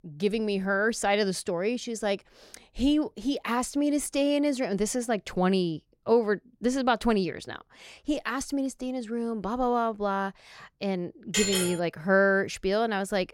Giving me her side of the story. She's like, He he asked me to stay in his room. This is like 20 over, this is about 20 years now. He asked me to stay in his room, blah, blah, blah, blah, and giving me like her spiel. And I was like,